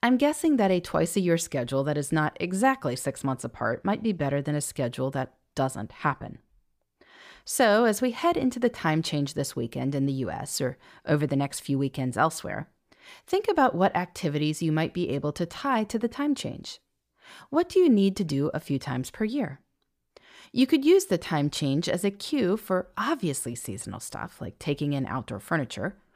I'm guessing that a twice a year schedule that is not exactly six months apart might be better than a schedule that doesn't happen. So, as we head into the time change this weekend in the U.S., or over the next few weekends elsewhere, think about what activities you might be able to tie to the time change. What do you need to do a few times per year? You could use the time change as a cue for obviously seasonal stuff, like taking in outdoor furniture,